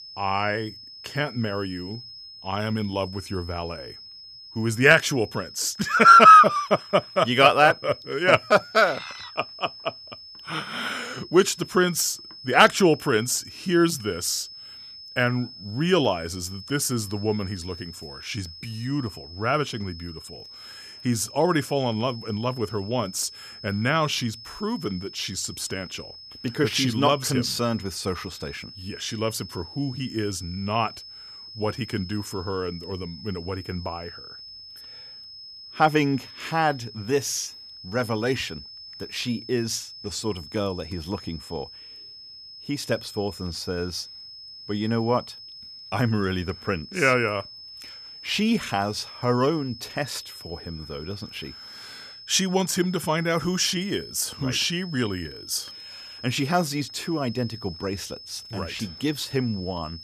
I can't marry you. I am in love with your valet, who is the actual prince. you got that? Yeah. Which the prince, the actual prince, hears this, and realizes that this is the woman he's looking for. She's beautiful, ravishingly beautiful. He's already fallen in love, in love with her once, and now she's proven that she's substantial because she's she not loves concerned him. with social station. Yes, yeah, she loves him for who he is, not what he can do for her and or the you know what he can buy her. Having had this revelation. That she is the sort of girl that he's looking for. He steps forth and says, But you know what? I'm really the prince. Yeah, yeah. She has her own test for him, though, doesn't she? She wants him to find out who she is, who right. she really is. And she has these two identical bracelets. And right. she gives him one.